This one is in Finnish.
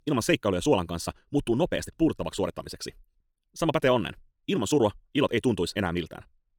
ilman seikkailuja suolan kanssa muuttuu nopeasti puuduttavaksi suorittamiseksi. Sama pätee onneen. Ilman surua ilot ei tuntuisi enää miltään.